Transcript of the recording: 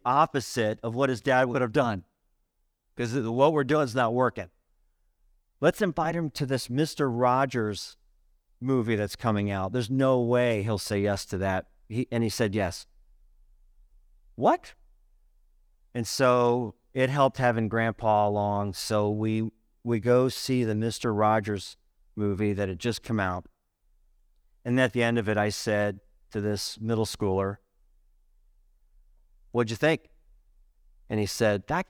opposite of what his dad would have done because what we're doing is not working. Let's invite him to this Mr. Rogers movie that's coming out. There's no way he'll say yes to that. He, and he said yes. What? And so it helped having Grandpa along, so we we go see the Mr. Rogers movie that had just come out. And at the end of it, I said to this middle schooler, What'd you think? And he said, That